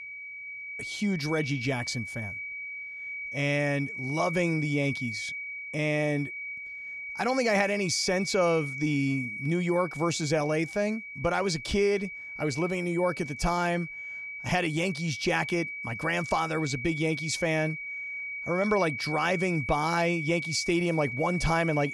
a huge Reggie Jackson fan, and loving the Yankees. And I don't think I had any sense of the New York versus LA thing, but I was a kid. I was living in New York at the time. I had a Yankees jacket. My grandfather was a big Yankees fan i remember like driving by yankee stadium like one time and like